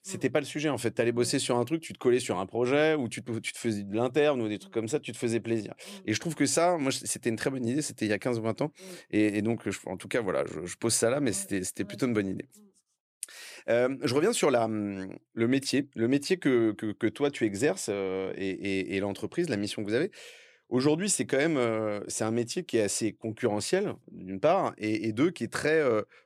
c'était pas le sujet en fait tu allais bosser sur un truc tu te collais sur un projet ou tu, tu te faisais de l'interne ou des trucs comme ça tu te faisais plaisir et je trouve que ça moi c'était une très bonne idée c'était il y a 15 ou 20 ans et, et donc en tout cas voilà je, je pose ça là mais c'était, c'était plutôt une bonne idée euh, je reviens sur la, le métier. Le métier que, que, que toi tu exerces euh, et, et, et l'entreprise, la mission que vous avez, aujourd'hui c'est quand même euh, c'est un métier qui est assez concurrentiel, d'une part, et, et deux, qui est très